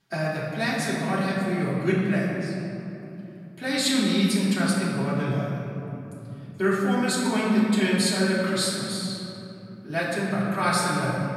the plans that God have for you are good plans. Place your needs and trust in God alone the reformers coined the term sola christus (latin, by christ alone)